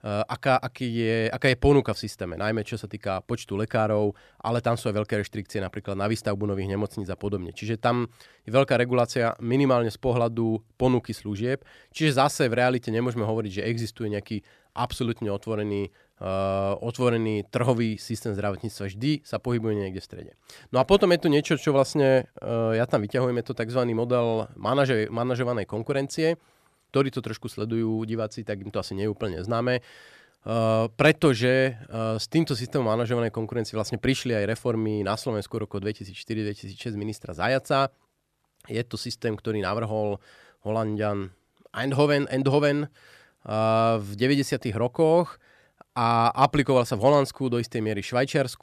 Aká, aký je, aká je ponuka v systéme, najmä čo sa týka počtu lekárov, ale tam sú aj veľké reštrikcie napríklad na výstavbu nových nemocníc a podobne. Čiže tam je veľká regulácia minimálne z pohľadu ponuky služieb, čiže zase v realite nemôžeme hovoriť, že existuje nejaký absolútne otvorený, uh, otvorený trhový systém zdravotníctva, vždy sa pohybuje niekde v strede. No a potom je tu niečo, čo vlastne, uh, ja tam vyťahujem, je to tzv. model manaže, manažovanej konkurencie ktorí to trošku sledujú diváci, tak im to asi nie je úplne známe, uh, pretože uh, s týmto systémom manažovanej vlastne prišli aj reformy na Slovensku roku 2004-2006 ministra Zajaca. Je to systém, ktorý navrhol holandian Eindhoven, Eindhoven uh, v 90. rokoch a aplikoval sa v Holandsku, do istej miery v